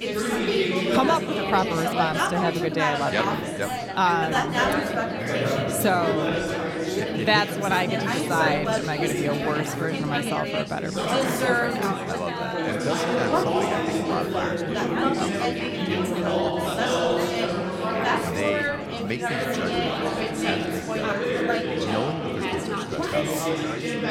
come up with a proper response to have a good day i love yep. you yep um so it, it That's hit. when I get to decide, am I going to be a worse version of myself or a better version of myself right now? I love that. And it does hit on something I think a lot of parents deal with. I'm, I'm dealing I'm working with a couple right now and they make these judgment calls as they go, knowing that their kids are stressed out all day.